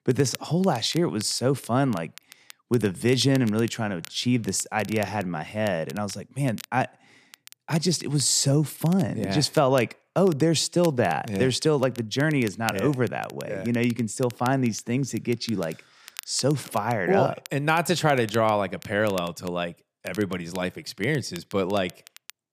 But this whole last year, it was so fun, like with a vision and really trying to achieve this idea I had in my head. And I was like, man, I, I just it was so fun. Yeah. It just felt like, oh, there's still that. Yeah. There's still like the journey is not yeah. over that way. Yeah. You know, you can still find these things that get you like so fired well, up. And not to try to draw like a parallel to like everybody's life experiences. But like